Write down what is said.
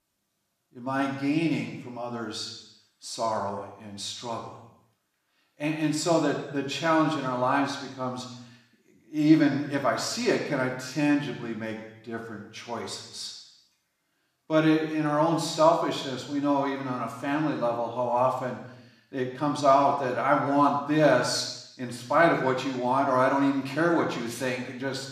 am i gaining from others sorrow and struggle and so that the challenge in our lives becomes even if I see it, can I tangibly make different choices? But in our own selfishness, we know even on a family level how often it comes out that I want this in spite of what you want, or I don't even care what you think, just